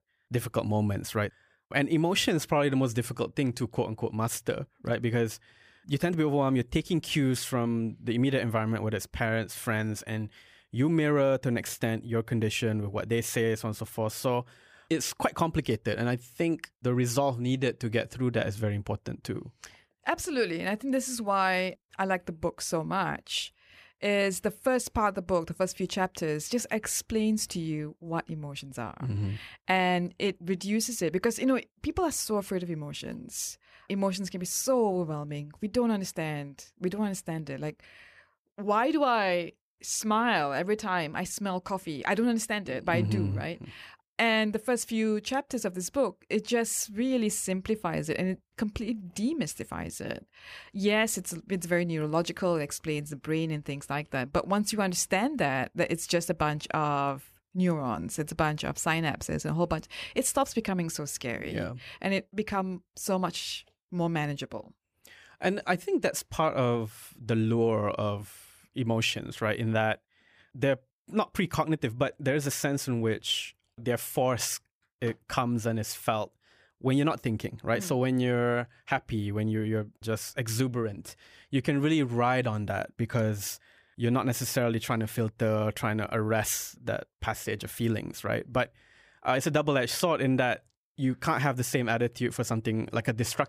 difficult moments, right? And emotion is probably the most difficult thing to quote unquote master, right? Because you tend to be overwhelmed. You're taking cues from the immediate environment, whether it's parents, friends, and you mirror to an extent your condition with what they say, so on and so forth. So it's quite complicated. And I think the resolve needed to get through that is very important too. Absolutely. And I think this is why I like the book so much. Is the first part of the book, the first few chapters, just explains to you what emotions are. Mm-hmm. And it reduces it because, you know, people are so afraid of emotions. Emotions can be so overwhelming. We don't understand. We don't understand it. Like, why do I smile every time I smell coffee? I don't understand it, but mm-hmm. I do, right? And the first few chapters of this book, it just really simplifies it, and it completely demystifies it yes it's it's very neurological, it explains the brain and things like that. But once you understand that that it's just a bunch of neurons, it's a bunch of synapses and a whole bunch, it stops becoming so scary,, yeah. and it become so much more manageable and I think that's part of the lure of emotions, right, in that they're not precognitive, but there's a sense in which. Their force it comes and is felt when you're not thinking, right? Mm. So when you're happy, when you're, you're just exuberant, you can really ride on that because you're not necessarily trying to filter, or trying to arrest that passage of feelings, right? But uh, it's a double-edged sword in that you can't have the same attitude for something like a